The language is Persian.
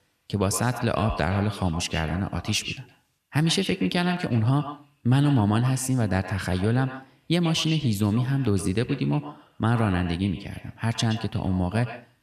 که با سطل آب در حال خاموش کردن آتیش بودن. همیشه فکر میکردم که اونها من و مامان هستیم و در تخیلم یه ماشین هیزومی هم دزدیده بودیم و من رانندگی میکردم هرچند که تا اون موقع